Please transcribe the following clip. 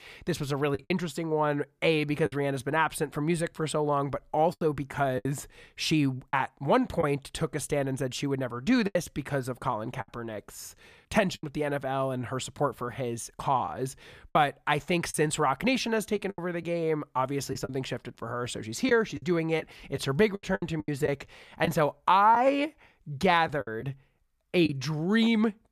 This was a really interesting one, A, because Rihanna's been absent from music for so long, but also because she at one point took a stand and said she would never do this because of Colin Kaepernick's tension with the NFL and her support for his cause. But I think since Rock Nation has taken over the game, obviously something shifted for her. So she's here, she's doing it. It's her big return to music. And so I. Gathered a dream